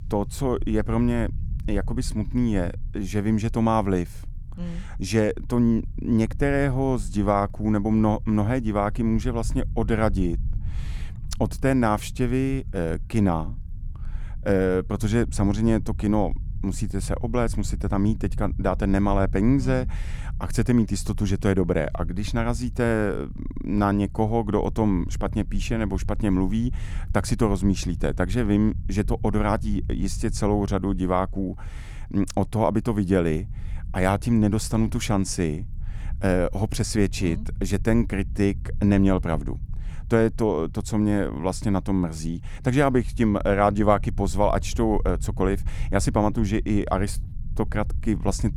To, co je pro mě jakoby smutný je, že vím, že to má vliv. Hmm. Že to některého z diváků nebo mno, mnohé diváky může vlastně odradit od té návštěvy kina, E, protože samozřejmě to kino, musíte se obléct, musíte tam mít. Teďka dáte nemalé peníze mm-hmm. a chcete mít jistotu, že to je dobré. A když narazíte na někoho, kdo o tom špatně píše nebo špatně mluví, tak si to rozmýšlíte. Takže vím, že to odvrátí jistě celou řadu diváků o to, aby to viděli. A já tím nedostanu tu šanci e, ho přesvědčit, mm-hmm. že ten kritik neměl pravdu. To je to, to, co mě vlastně na tom mrzí. Takže já bych tím rád diváky pozval a čtou e, cokoliv. Já si pamatuju, že i aristokratky vlastně